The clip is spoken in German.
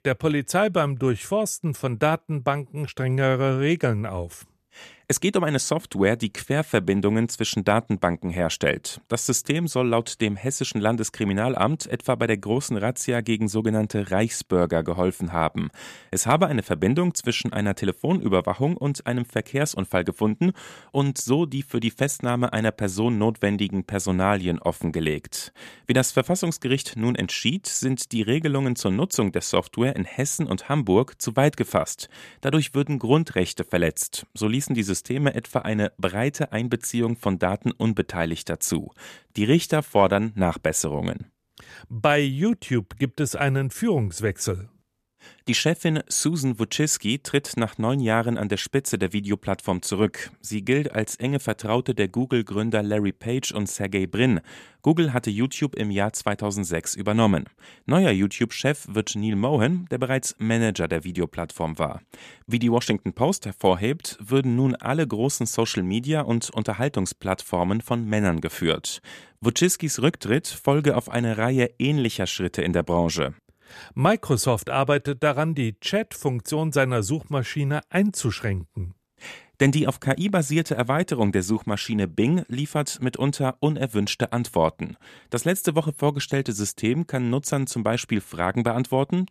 der Polizei beim Durchforsten von Datenbanken strengere Regeln auf. Es geht um eine Software, die Querverbindungen zwischen Datenbanken herstellt. Das System soll laut dem Hessischen Landeskriminalamt etwa bei der großen Razzia gegen sogenannte Reichsbürger geholfen haben. Es habe eine Verbindung zwischen einer Telefonüberwachung und einem Verkehrsunfall gefunden und so die für die Festnahme einer Person notwendigen Personalien offengelegt. Wie das Verfassungsgericht nun entschied, sind die Regelungen zur Nutzung der Software in Hessen und Hamburg zu weit gefasst. Dadurch würden Grundrechte verletzt. So ließen die Thema etwa eine breite Einbeziehung von Daten unbeteiligt dazu. Die Richter fordern Nachbesserungen. Bei YouTube gibt es einen Führungswechsel. Die Chefin Susan Wojcicki tritt nach neun Jahren an der Spitze der Videoplattform zurück. Sie gilt als enge Vertraute der Google-Gründer Larry Page und Sergey Brin. Google hatte YouTube im Jahr 2006 übernommen. Neuer YouTube-Chef wird Neil Mohan, der bereits Manager der Videoplattform war. Wie die Washington Post hervorhebt, würden nun alle großen Social-Media- und Unterhaltungsplattformen von Männern geführt. Wojcickis Rücktritt folge auf eine Reihe ähnlicher Schritte in der Branche. Microsoft arbeitet daran, die Chat Funktion seiner Suchmaschine einzuschränken. Denn die auf KI basierte Erweiterung der Suchmaschine Bing liefert mitunter unerwünschte Antworten. Das letzte Woche vorgestellte System kann Nutzern zum Beispiel Fragen beantworten,